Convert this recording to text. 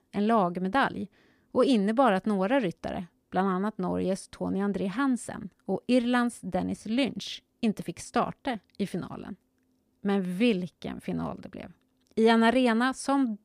en lagmedalj och innebar att några ryttare bland annat Norges Tony André Hansen och Irlands Dennis Lynch inte fick starta i finalen. Men vilken final det blev. I en arena som